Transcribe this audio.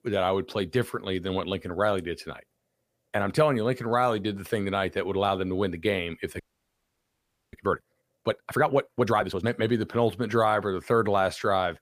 that I would play differently than what Lincoln Riley did tonight. And I'm telling you, Lincoln Riley did the thing tonight that would allow them to win the game if they converted. But I forgot what what drive this was. Maybe the penultimate drive or the third to last drive,